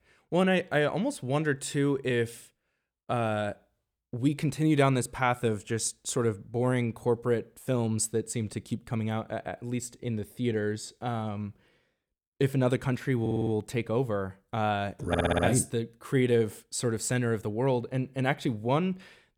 well and i, I almost wonder too if uh, we continue down this path of just sort of boring corporate films that seem to keep coming out at least in the theaters um if another country will take over uh, right. as the creative sort of center of the world and and actually one